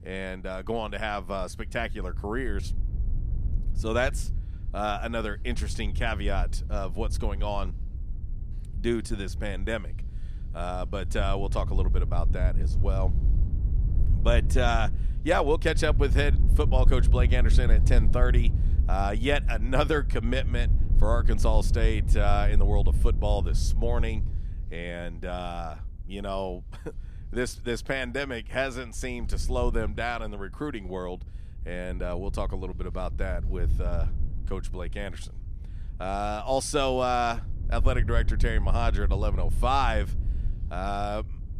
and uh, go on to have uh, spectacular careers. So that's uh, another interesting caveat of what's going on. Due to this pandemic, uh, but uh, we'll talk a little bit about that as well. But uh, yeah, we'll catch up with head football coach Blake Anderson at ten thirty. Uh, yet another commitment for Arkansas State uh, in the world of football this morning, and uh, you know this this pandemic hasn't seemed to slow them down in the recruiting world. And uh, we'll talk a little bit about that with uh, Coach Blake Anderson. Uh, also. Uh athletic director terry Mahajer at 1105